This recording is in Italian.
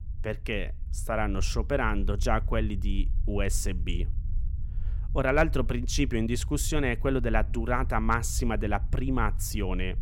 perché staranno scioperando già quelli di USB. Ora l'altro principio in discussione è quello della durata massima della prima azione.